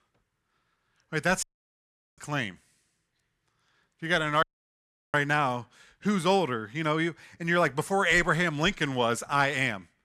right, that's claim. If you got in an argument right now, who's older, you know, you and you're like before Abraham Lincoln was I am.